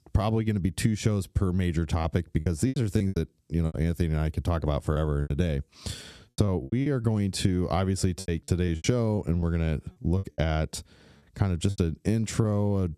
probably going to be two shows per major topic because these are things that, you know, Anthony and I could talk about forever in a day. So we are going to obviously take today's show and we're going to look at kind of just an intro, a